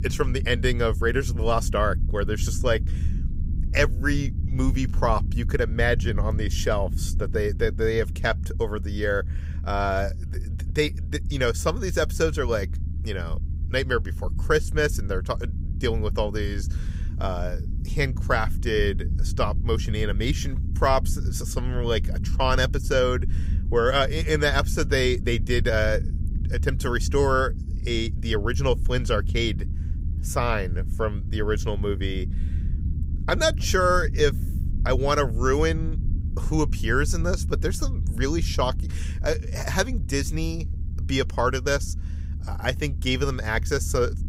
it's from the ending of raiders of the lost ark where there's just like every movie prop you could imagine on these shelves that they, that they have kept over the year. Uh, they, they you know, some of these episodes are like, you know, nightmare before Christmas. And they're ta- dealing with all these, uh, handcrafted stop motion animation props. Some of them are like a Tron episode where, uh, in, in the episode, they, they did, uh, attempt to restore a, the original Flynn's arcade sign from the original movie. I'm not sure if I want to ruin who appears in this, but there's some really shocking. Uh, having Disney be a part of this, uh, I think gave them access to,